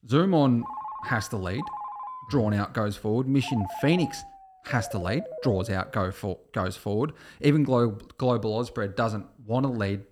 Zoom on has to lead drawn out goes forward mission Phoenix has to lead draws out go for goes forward even Glo- Global Osprey doesn't want to lead